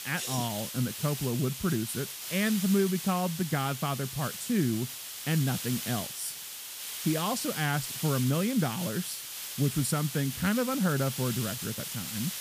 at all and that Coppola would produce it and the movie called the Godfather part 2 and nothing else he also asked for a million dollars which was something kind of unheard of for a director at that time